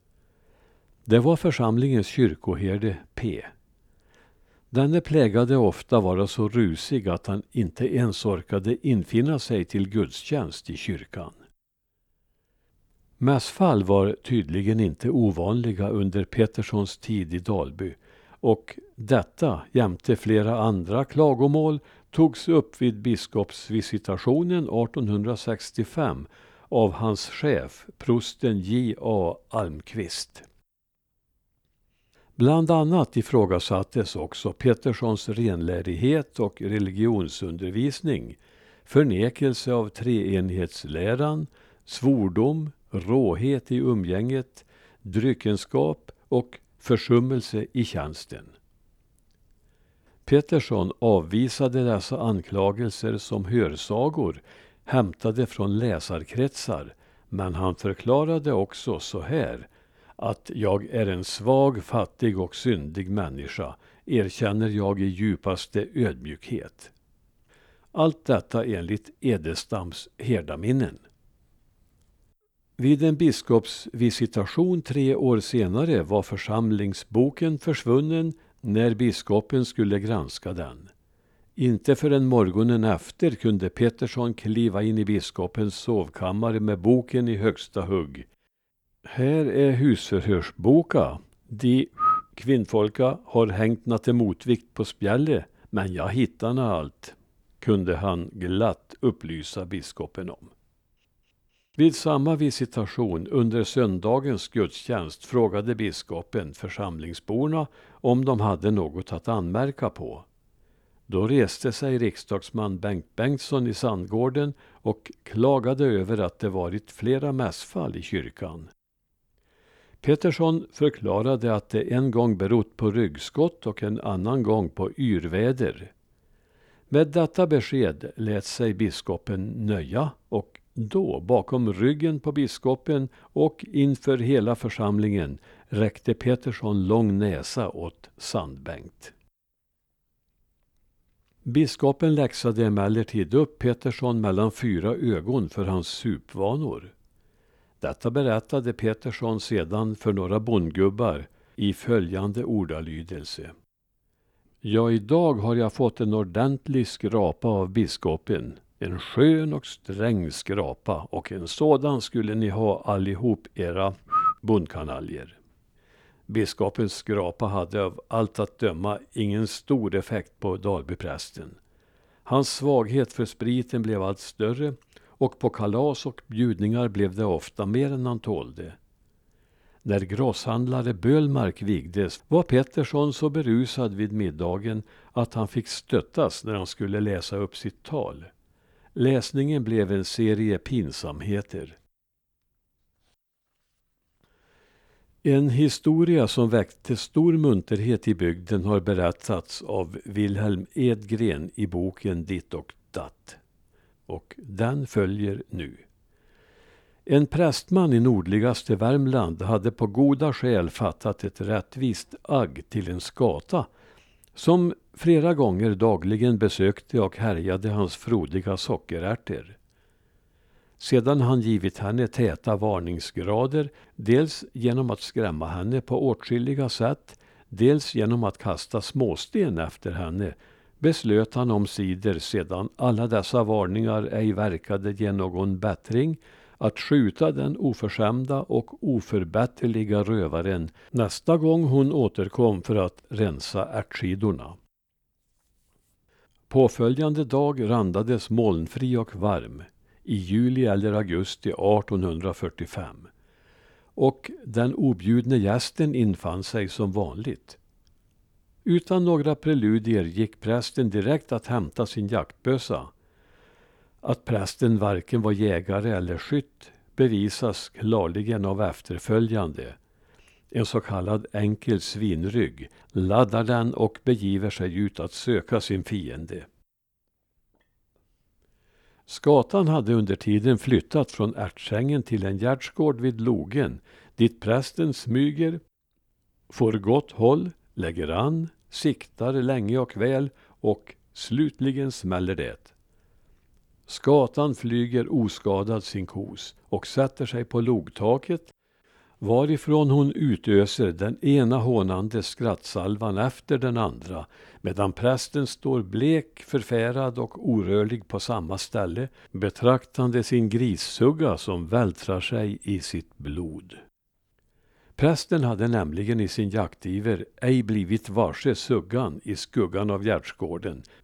Det var församlingens kyrkoherde P. Denne plägade ofta vara så rusig att han inte ens orkade infinna sig till gudstjänst i kyrkan. Mässfall var tydligen inte ovanliga under Peterssons tid i Dalby. och Detta, jämte flera andra klagomål togs upp vid biskopsvisitationen 1865 av hans chef, prosten J.A. Almqvist. Bland annat ifrågasattes också Peterssons renlärighet och religionsundervisning, förnekelse av treenhetsläran, svordom råhet i umgänget, dryckenskap och försummelse i tjänsten. Pettersson avvisade dessa anklagelser som hörsagor hämtade från läsarkretsar. Men han förklarade också så här att jag är en svag, fattig och syndig människa, erkänner jag i djupaste ödmjukhet. Allt detta enligt Edelstams herdaminnen. Vid en biskopsvisitation tre år senare var församlingsboken försvunnen när biskopen skulle granska den. Inte för förrän morgonen efter kunde Pettersson kliva in i biskopens sovkammare med boken i högsta hugg. Här är husförhörsboka. De kvinnfolka har hängt henne till motvikt på spjälle, men jag hittar allt, kunde han glatt upplysa biskopen om. Vid samma visitation under söndagens gudstjänst frågade biskopen församlingsborna om de hade något att anmärka på. Då reste sig riksdagsman Bengt Bengtsson i Sandgården och klagade över att det varit flera mässfall i kyrkan. Pettersson förklarade att det en gång berott på ryggskott och en annan gång på yrväder. Med detta besked lät sig biskopen nöja och då, bakom ryggen på biskopen och inför hela församlingen räckte Petersson lång näsa åt sandbänkt. Biskopen läxade emellertid upp Petersson mellan fyra ögon för hans supvanor. Detta berättade Petersson sedan för några bondgubbar i följande ordalydelse. "Jag idag har jag fått en ordentlig skrapa av biskopen. En skön och sträng skrapa och en sådan skulle ni ha allihop era bundkanaljer. Biskopens skrapa hade av allt att döma ingen stor effekt på Dalbyprästen. Hans svaghet för spriten blev allt större och på kalas och bjudningar blev det ofta mer än han tålde. När gråshandlare Bölmark vigdes var Pettersson så berusad vid middagen att han fick stöttas när han skulle läsa upp sitt tal. Läsningen blev en serie pinsamheter. En historia som väckte stor munterhet i bygden har berättats av Wilhelm Edgren i boken Ditt och datt. Och den följer nu. En prästman i nordligaste Värmland hade på goda skäl fattat ett rättvist agg till en skata som flera gånger dagligen besökte och härjade hans frodiga sockerärtor. Sedan han givit henne täta varningsgrader, dels genom att skrämma henne på åtskilliga sätt, dels genom att kasta småsten efter henne, beslöt han omsider sedan alla dessa varningar ej verkade ge någon bättring, att skjuta den oförskämda och oförbätteliga rövaren nästa gång hon återkom för att rensa ärtsidorna. Påföljande dag randades molnfri och varm, i juli eller augusti 1845. och Den objudne gästen infann sig som vanligt. Utan några preludier gick prästen direkt att hämta sin jaktbössa. Att prästen varken var jägare eller skytt bevisas klarligen av efterföljande en så kallad enkel svinrygg, laddar den och begiver sig ut att söka sin fiende. Skatan hade under tiden flyttat från ärtsängen till en gärdsgård vid logen dit prästen smyger, får gott håll, lägger an, siktar länge och väl och slutligen smäller det. Skatan flyger oskadad sin kos och sätter sig på logtaket varifrån hon utöser den ena hånande skrattsalvan efter den andra medan prästen står blek, förfärad och orörlig på samma ställe betraktande sin grissugga som vältrar sig i sitt blod. Prästen hade nämligen i sin jaktiver ej blivit varse suggan i skuggan av gärdsgården